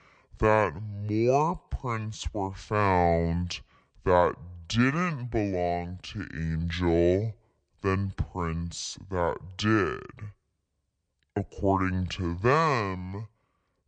that more prints were found that didn't belong to Angel than prints that did. According to them,